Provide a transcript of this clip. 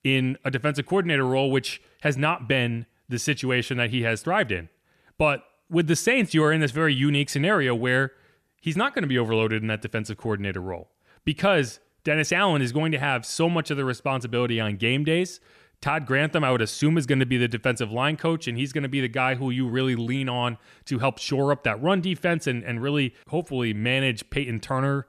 In a defensive coordinator role, which has not been the situation that he has thrived in. But with the Saints, you are in this very unique scenario where he's not gonna be overloaded in that defensive coordinator role because Dennis Allen is going to have so much of the responsibility on game days. Todd Grantham, I would assume, is going to be the defensive line coach, and he's going to be the guy who you really lean on to help shore up that run defense and, and really hopefully manage Peyton Turner